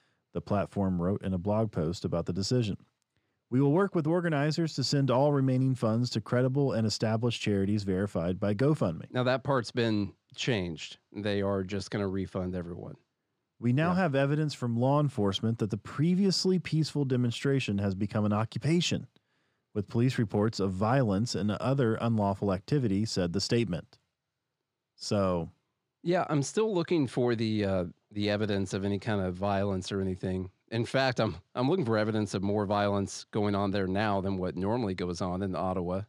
The platform wrote in a blog post about the decision. We will work with organizers to send all remaining funds to credible and established charities verified by GoFundMe. Now that part's been. Changed. They are just going to refund everyone. We now yeah. have evidence from law enforcement that the previously peaceful demonstration has become an occupation with police reports of violence and other unlawful activity, said the statement. So, yeah, I'm still looking for the, uh, the evidence of any kind of violence or anything. In fact, I'm, I'm looking for evidence of more violence going on there now than what normally goes on in Ottawa.